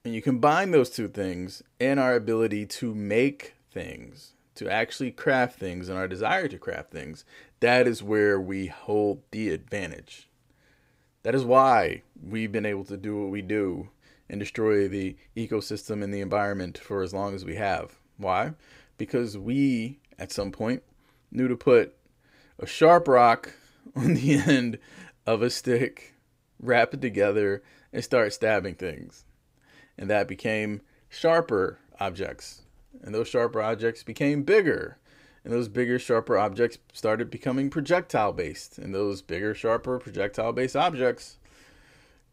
And you combine those two things and our ability to make things. To actually craft things and our desire to craft things, that is where we hold the advantage. That is why we've been able to do what we do and destroy the ecosystem and the environment for as long as we have. Why? Because we, at some point, knew to put a sharp rock on the end of a stick, wrap it together, and start stabbing things. And that became sharper objects. And those sharper objects became bigger. And those bigger, sharper objects started becoming projectile based. And those bigger, sharper projectile based objects